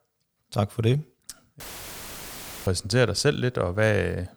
Tak for det. præsentere dig selv lidt, og hvad,